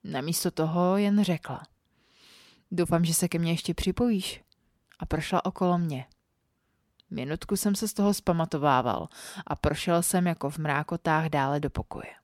Namísto toho jen řekla. Doufám, že se ke mně ještě připojíš. A prošla okolo mě. Minutku jsem se z toho zpamatovával a prošel jsem jako v mrákotách dále do pokoje.